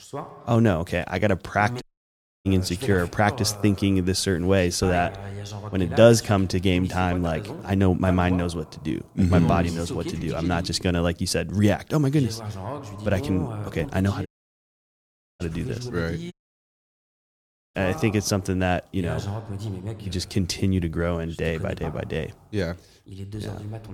oh, no, okay, I got to practice being insecure, or practice thinking this certain way so that. When it does come to game time, like I know my mind knows what to do. Like mm-hmm. My body knows what to do. I'm not just gonna, like you said, react. Oh my goodness. But I can, okay, I know how to how to do this. Right. Yeah, I, I think it's something that, you know, we just continue to grow in day by day by day. Yeah. Yeah. Yeah.